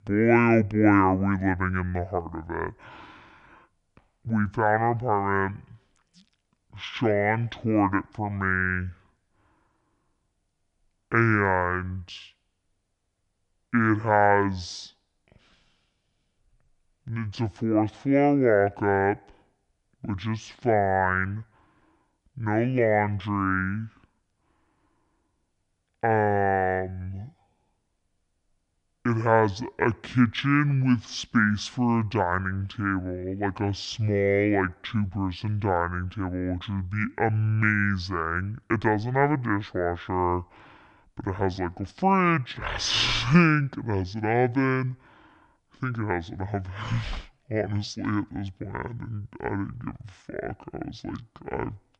boy oh boy are we living in the heart of it. We found an apartment, Sean toured it for me and it has it's a fourth floor walk up, which is fine. No laundry. Um it has a kitchen with space for a dining table, like a small, like two person dining table, which would be amazing. It doesn't have a dishwasher, but it has like a fridge, it has a sink, it has an oven. I think it has an oven. Honestly, at this point, point. I didn't give a fuck. I was like, I,